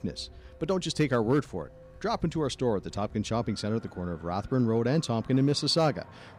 But don't just take our word for it drop into our store at the Topkin Shopping Centre at the corner of Rathburn Road and Tompkins in Mississauga.